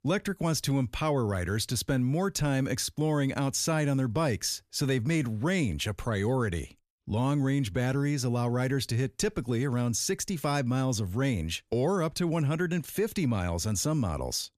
Electric wants to empower riders to spend more time exploring outside on their bikes, so they've made range a priority. Long range batteries allow riders to hit typically around 65 miles of range or up to 150 miles on some models.